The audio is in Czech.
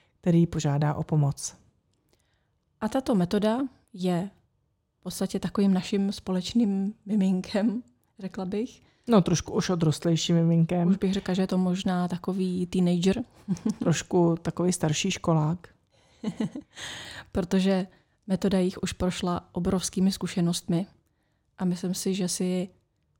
který požádá o pomoc. A tato metoda je v podstatě takovým naším společným miminkem, řekla bych. No, trošku už odrostlejším miminkem. Už bych řekla, že je to možná takový teenager, trošku takový starší školák. Protože metoda jich už prošla obrovskými zkušenostmi a myslím si, že si